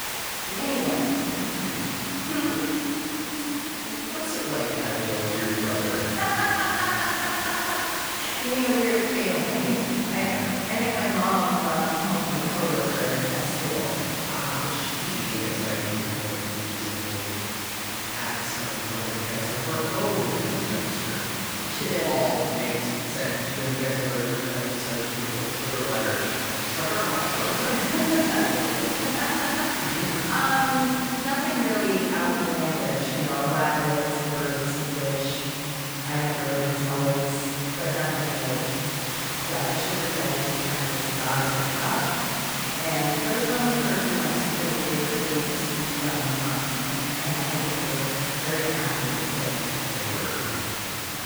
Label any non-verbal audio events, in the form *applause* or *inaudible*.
anyway hmm hmm what's what's it like having a weird brother *laughs* You mean a weird family? Yeah. I I think my mom brought them home from a coworker at school. Ah, but she, as I have learned recently, had some exotic pets of her own as a youngster. She it did. All makes sense. Do you guys have other weird pets besides sugar sugar gliders? Sugar gliders. Sugar *laughs* in the water. *laughs* um, nothing really outlandish. You know, a rabbit, some birds, some fish. I had rodents always. But nothing like, yeah, the sugar gliders were kind of as exotic as it got. And those were only for a few months because they literally just peed on you constantly. And I think they were very unhappy. It was terrible. And they were